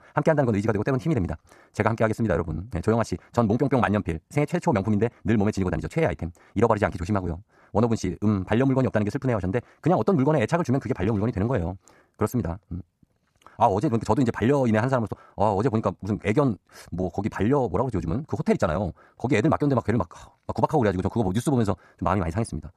함께한다는 건 의지가 되고 때론 힘이 됩니다. 제가 함께하겠습니다, 여러분. 네, 조영아 씨전 몽뿅뿅 만년필 생애 최초 명품인데 늘 몸에 지니고 다니죠. 최애 아이템. 잃어버리지 않게 조심하고요 원어 분씨음 반려물건이 없다는 게 슬프네요 하셨는데 그냥 어떤 물건에 애착을 주면 그게 반려물건이 되는 거예요 그렇습니다 음. 아 어제 저도 이제 반려인에 한 사람으로서 아 어제 보니까 무슨 애견 뭐 거기 반려 뭐라 고 그러지 요즘은 그 호텔 있잖아요 거기 애들 맡겼는데 막 걔를 막막 막 구박하고 그래가지고 저 그거 뭐 뉴스 보면서 좀 마음이 많이 상했습니다.